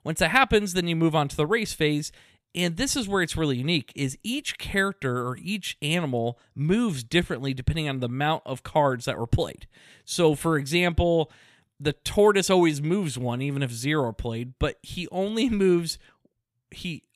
Once that happens, then you move on to the race phase, and this is where it's really unique: is each character or each animal moves differently depending on the amount of cards that were played. So, for example the tortoise always moves one even if zero played but he only moves he